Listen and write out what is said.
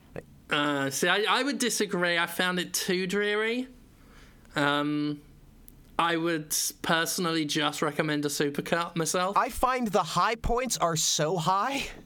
see I, I would disagree. I found it too dreary. Um I would personally just recommend a supercut myself. I find the high points are so high